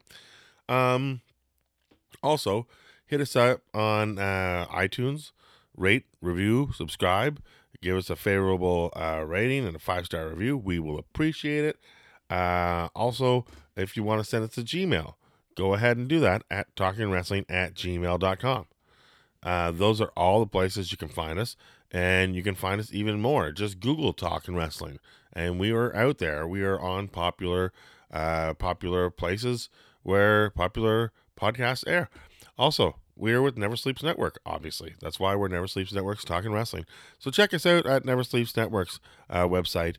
Um, also hit us up on uh, iTunes rate review subscribe give us a favorable uh, rating and a five star review we will appreciate it uh, Also if you want to send us a Gmail go ahead and do that at talkingwrestling at gmail.com. Uh, those are all the places you can find us and you can find us even more just Google Talk and Wrestling. And we are out there. We are on popular uh, popular places where popular podcasts air. Also, we are with Never Sleeps Network, obviously. That's why we're Never Sleeps Network's talking wrestling. So check us out at Never Sleeps Network's uh, website,